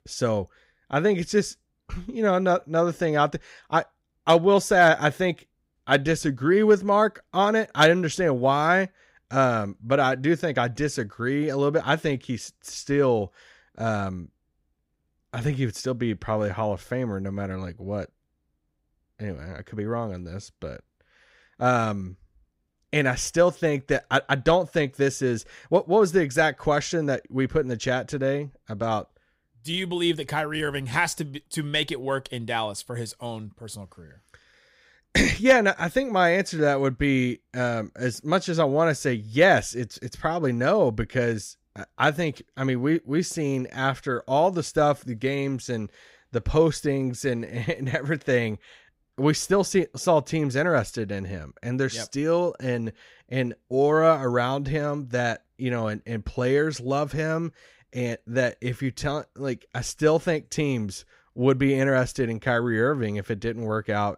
So, I think it's just you know, another thing out I, there. I, I will say I, I think I disagree with Mark on it. I understand why um but I do think I disagree a little bit. I think he's still um I think he would still be probably Hall of Famer no matter like what. Anyway, I could be wrong on this, but um and I still think that I, I don't think this is what what was the exact question that we put in the chat today about Do you believe that Kyrie Irving has to be, to make it work in Dallas for his own personal career? yeah, and no, I think my answer to that would be um as much as I want to say yes, it's it's probably no, because I, I think I mean we we've seen after all the stuff, the games and the postings and and everything we still see saw teams interested in him and there's yep. still an an aura around him that you know and, and players love him and that if you tell like I still think teams would be interested in Kyrie Irving if it didn't work out